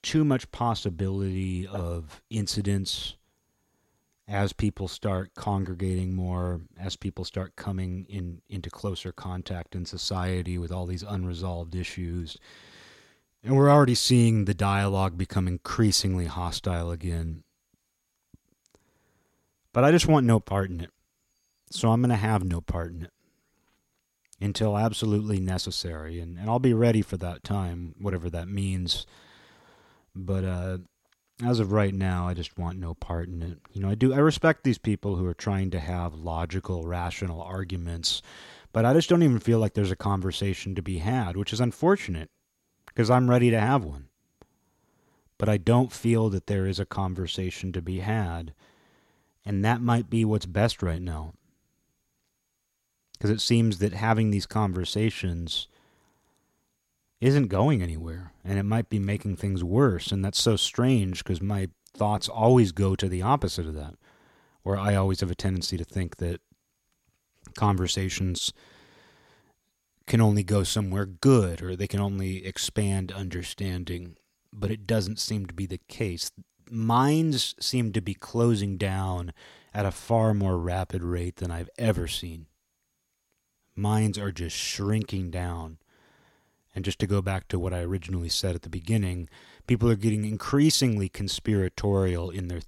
too much possibility of incidents as people start congregating more as people start coming in into closer contact in society with all these unresolved issues and we're already seeing the dialogue become increasingly hostile again but i just want no part in it so i'm going to have no part in it until absolutely necessary, and, and i'll be ready for that time, whatever that means. but uh, as of right now, i just want no part in it. you know, i do I respect these people who are trying to have logical, rational arguments, but i just don't even feel like there's a conversation to be had, which is unfortunate, because i'm ready to have one. but i don't feel that there is a conversation to be had, and that might be what's best right now because it seems that having these conversations isn't going anywhere and it might be making things worse and that's so strange because my thoughts always go to the opposite of that where i always have a tendency to think that conversations can only go somewhere good or they can only expand understanding but it doesn't seem to be the case. minds seem to be closing down at a far more rapid rate than i've ever seen minds are just shrinking down and just to go back to what i originally said at the beginning people are getting increasingly conspiratorial in their